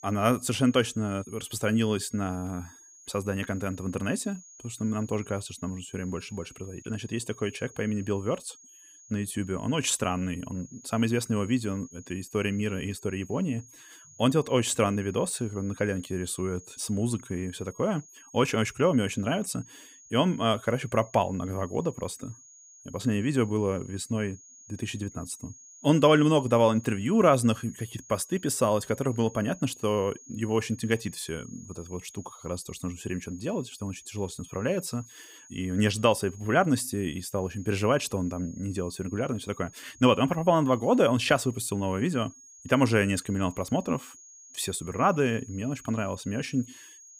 она совершенно точно распространилась на Создание контента в интернете, потому что нам тоже кажется, что нам нужно все время больше и больше производить. Значит, есть такой человек по имени Билл Вёртс на YouTube. Он очень странный. Он... Самое известное его видео — это история мира и история Японии. Он делает очень странные видосы, на коленке рисует с музыкой и все такое. Очень-очень клево, мне очень нравится. И он, короче, пропал на два года просто. И последнее видео было весной 2019 -го. Он довольно много давал интервью разных, какие-то посты писал, из которых было понятно, что его очень тяготит все. Вот эта вот штука как раз, то, что нужно все время что-то делать, что он очень тяжело с ним справляется, и не ожидал своей популярности, и стал очень переживать, что он там не делает все регулярно и все такое. Ну вот, он пропал на два года, он сейчас выпустил новое видео, и там уже несколько миллионов просмотров, все супер рады, и мне очень понравилось. Мне